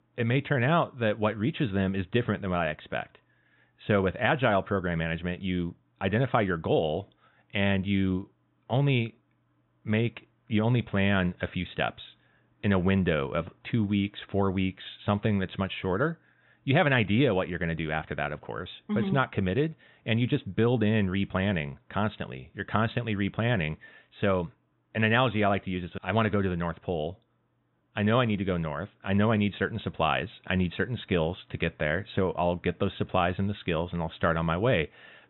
it may turn out that what reaches them is different than what I expect. So, with agile program management, you identify your goal and you only make, you only plan a few steps in a window of two weeks, four weeks, something that's much shorter. You have an idea what you're going to do after that, of course, but mm-hmm. it's not committed. And you just build in replanning constantly. You're constantly replanning. So, an analogy I like to use is I want to go to the North Pole. I know I need to go north. I know I need certain supplies. I need certain skills to get there. So, I'll get those supplies and the skills and I'll start on my way.